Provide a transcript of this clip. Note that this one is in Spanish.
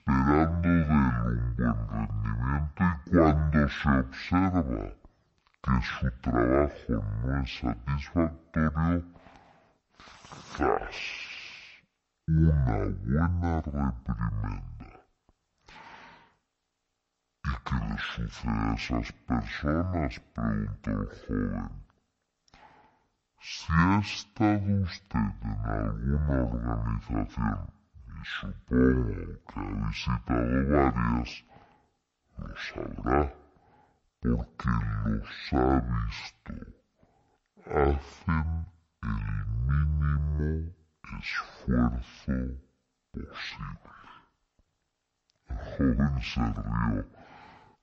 de él un buen rendimiento y cuando se observa que su trabajo no es satisfactorio, zas, una buena reprimenda. ¿Y qué le sucede a esas personas? preguntó el joven. Si ha estado usted en alguna organización, y supongo que ha visitado varias, lo sabrá, porque los ha visto. Hacen el mínimo esfuerzo posible. El joven se rió.